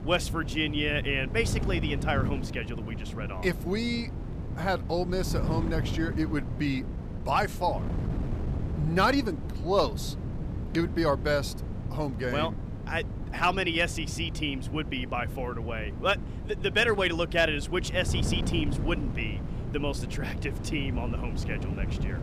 West Virginia and basically the entire home schedule that we just read off. If we had Ole Miss at home next year, it would be by far not even close, it would be our best home game. Well, I, how many SEC teams would be by far and away? But the, the better way to look at it is which SEC teams wouldn't be the most attractive team on the home schedule next year.